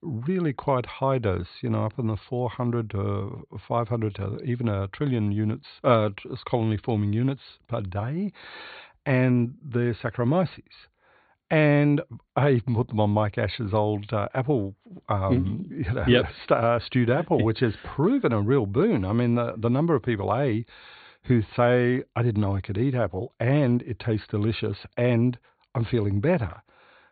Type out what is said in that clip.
really quite high dose, you know, up in the 400 to 500 to even a trillion units, uh, colony forming units per day, and their Saccharomyces and i even put them on mike ash's old uh, apple um, mm. you know, yep. st- uh, stewed apple which has proven a real boon i mean the, the number of people a who say i didn't know i could eat apple and it tastes delicious and i'm feeling better